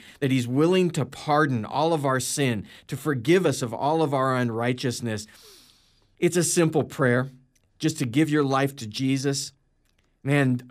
that he's willing to pardon all of our sin, to forgive us of all of our unrighteousness? It's a simple prayer just to give your life to Jesus. Man,